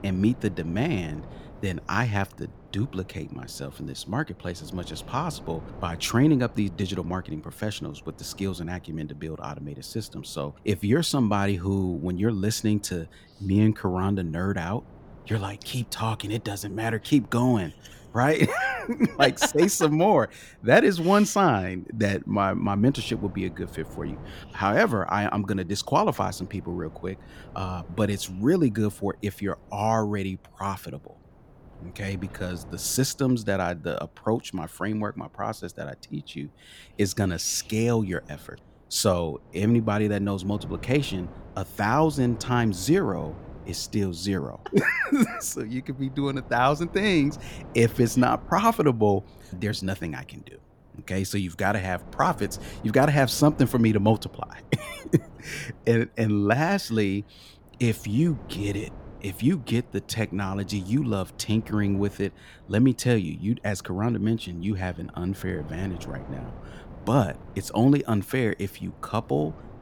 and meet the demand, then I have to duplicate myself in this marketplace as much as possible by training up these digital marketing professionals with the skills and acumen to build automated systems. So, if you're somebody who, when you're listening to me and Karanda nerd out, you're like, keep talking, it doesn't matter, keep going, right? like say some more. That is one sign that my my mentorship would be a good fit for you. However, I, I'm gonna disqualify some people real quick. Uh, but it's really good for if you're already profitable, okay because the systems that I the approach, my framework, my process that I teach you is gonna scale your effort. So anybody that knows multiplication, a thousand times zero, is still 0. so you could be doing a thousand things, if it's not profitable, there's nothing I can do. Okay? So you've got to have profits. You've got to have something for me to multiply. and, and lastly, if you get it, if you get the technology you love tinkering with it, let me tell you, you as Karanda mentioned, you have an unfair advantage right now. But it's only unfair if you couple